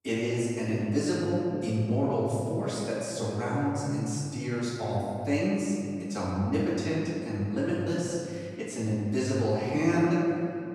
It is an invisible, immortal force that surrounds and steers all things. It's omnipotent and limitless. It's an invisible hand